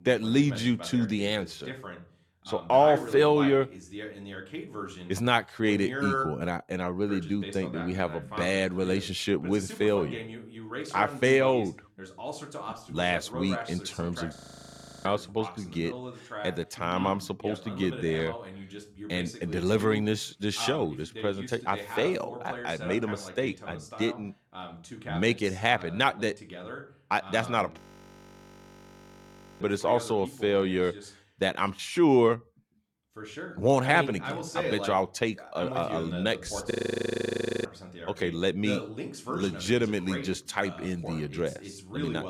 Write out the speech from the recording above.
that leads you to the answer. So, all failure. It's not created equal. And I and I really do think that we have a bad relationship with failure. I failed last week in terms of I was supposed to get at the time I'm supposed to get there and, and delivering this, this show, this presentation. I failed. I, I made a mistake. I didn't make it happen. Not that I, that's not a praiseworthy but it's also a failure that I'm sure. Won't happen again. I bet you I'll take a, a next step okay, let me legitimately just type in the address. Let me not